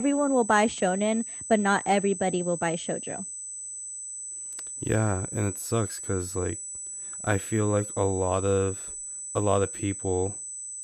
will buy shonen, but not everybody will buy shojo. Yeah, and it sucks because like. I feel like a lot of a lot of people,